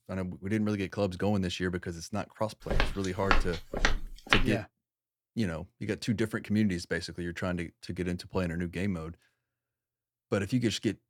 I know we didn't really get clubs going this year because it's not crossplay. It's really hard to to get yeah. you know, you got two different communities basically you're trying to to get into play in a new game mode. But if you could just get